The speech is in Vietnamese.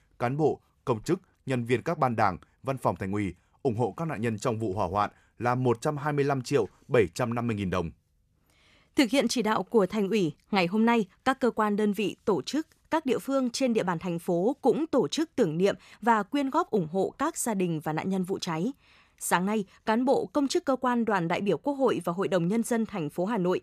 cán bộ, công chức, nhân viên các ban đảng, văn phòng Thành ủy ủng hộ các nạn nhân trong vụ hỏa hoạn là 125 triệu 750 nghìn đồng. Thực hiện chỉ đạo của thành ủy, ngày hôm nay, các cơ quan đơn vị tổ chức, các địa phương trên địa bàn thành phố cũng tổ chức tưởng niệm và quyên góp ủng hộ các gia đình và nạn nhân vụ cháy. Sáng nay, cán bộ công chức cơ quan đoàn đại biểu Quốc hội và Hội đồng Nhân dân thành phố Hà Nội